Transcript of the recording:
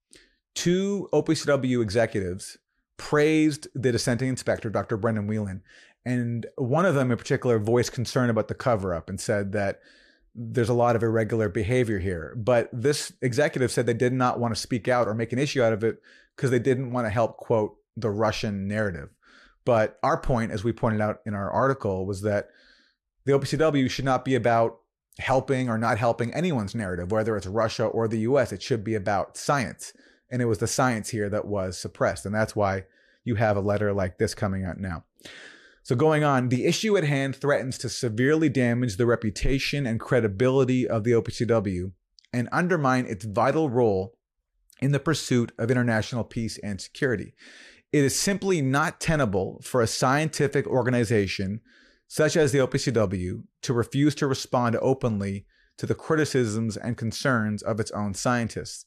two OPCW executives Praised the dissenting inspector, Dr. Brendan Whelan. And one of them, in particular, voiced concern about the cover up and said that there's a lot of irregular behavior here. But this executive said they did not want to speak out or make an issue out of it because they didn't want to help quote the Russian narrative. But our point, as we pointed out in our article, was that the OPCW should not be about helping or not helping anyone's narrative, whether it's Russia or the US, it should be about science. And it was the science here that was suppressed. And that's why you have a letter like this coming out now. So, going on, the issue at hand threatens to severely damage the reputation and credibility of the OPCW and undermine its vital role in the pursuit of international peace and security. It is simply not tenable for a scientific organization such as the OPCW to refuse to respond openly to the criticisms and concerns of its own scientists